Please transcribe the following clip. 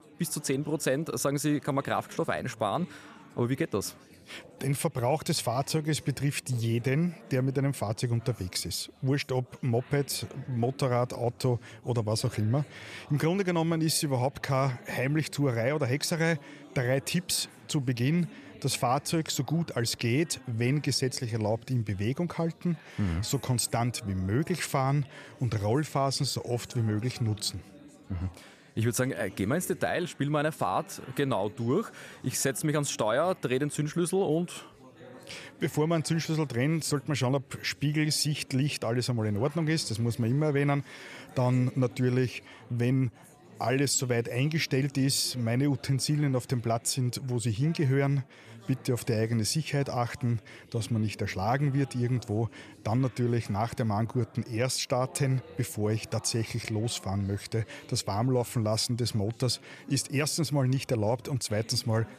Bis zu 10 Prozent, sagen Sie, kann man Kraftstoff einsparen. Aber wie geht das? Den Verbrauch des Fahrzeuges betrifft jeden, der mit einem Fahrzeug unterwegs ist, Wurscht ob Moped, Motorrad, Auto oder was auch immer. Im Grunde genommen ist es überhaupt keine heimlich tuerei oder Hexerei. Drei Tipps zu Beginn: Das Fahrzeug so gut als geht, wenn gesetzlich erlaubt, in Bewegung halten, mhm. so konstant wie möglich fahren und Rollphasen so oft wie möglich nutzen. Mhm. Ich würde sagen, gehen wir ins Detail, spielen wir eine Fahrt genau durch. Ich setze mich ans Steuer, drehe den Zündschlüssel und bevor man den Zündschlüssel dreht, sollte man schauen, ob Spiegel, Sicht, Licht alles einmal in Ordnung ist. Das muss man immer erwähnen. Dann natürlich, wenn alles soweit eingestellt ist, meine Utensilien auf dem Platz sind, wo sie hingehören. Bitte auf die eigene Sicherheit achten, dass man nicht erschlagen wird irgendwo. Dann natürlich nach dem Angurten erst starten, bevor ich tatsächlich losfahren möchte. Das Warmlaufen lassen des Motors ist erstens mal nicht erlaubt und zweitens mal